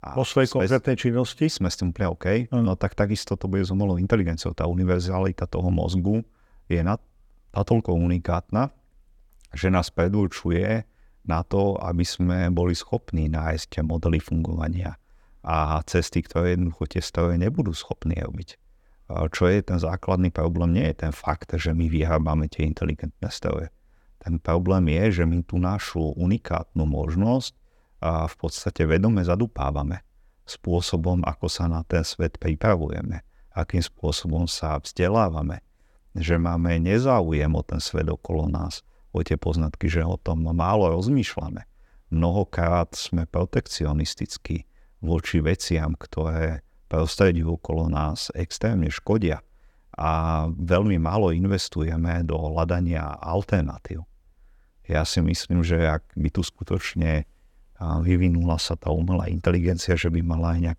A po svojej konkrétnej s... činnosti? Sme s tým úplne OK. Mm. No tak takisto to bude s umelou inteligenciou. Tá univerzálita toho mozgu je natoľko unikátna, že nás predurčuje na to, aby sme boli schopní nájsť modely fungovania a cesty, ktoré jednoducho tie stroje nebudú schopné robiť čo je ten základný problém, nie je ten fakt, že my vyhrábame tie inteligentné stroje. Ten problém je, že my tú našu unikátnu možnosť a v podstate vedome zadupávame spôsobom, ako sa na ten svet pripravujeme, akým spôsobom sa vzdelávame, že máme nezáujem o ten svet okolo nás, o tie poznatky, že o tom málo rozmýšľame. Mnohokrát sme protekcionistickí voči veciam, ktoré prostredí okolo nás extrémne škodia a veľmi málo investujeme do hľadania alternatív. Ja si myslím, že ak by tu skutočne vyvinula sa tá umelá inteligencia, že by mala aj